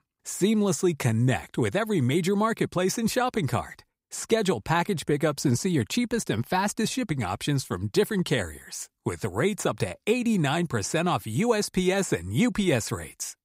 Seamlessly connect with every major marketplace and shopping cart. Schedule package pickups and see your cheapest and fastest shipping options from different carriers with rates up to 89% off USPS and UPS rates